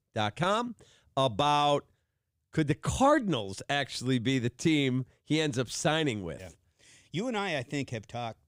about could the Cardinals actually be the team he ends up signing with? Yeah. You and I, I think, have